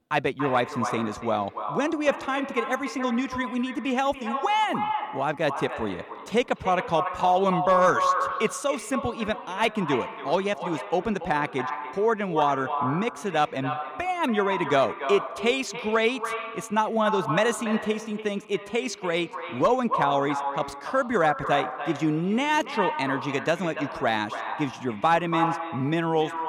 I bet your life's insane as well. When do we have time to get every single nutrient we need to be healthy? When? well i've got a tip for you take a product called pollen burst it's so simple even i can do it all you have to do is open the package pour it in water mix it up and bam you're ready to go it tastes great it's not one of those medicine tasting things it tastes great low in calories helps curb your appetite gives you natural energy that doesn't let you crash gives you your vitamins minerals